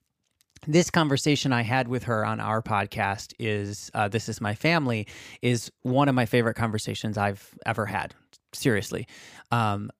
This conversation I had with her on our podcast is, uh, This Is My Family, is one of my favorite conversations I've ever had. Seriously, um,